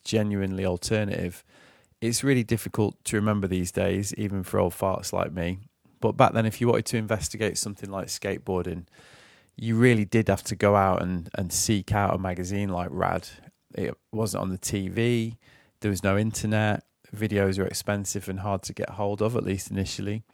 genuinely alternative. It's really difficult to remember these days, even for old farts like me. But back then, if you wanted to investigate something like skateboarding, you really did have to go out and, and seek out a magazine like Rad it wasn't on the tv there was no internet videos were expensive and hard to get hold of at least initially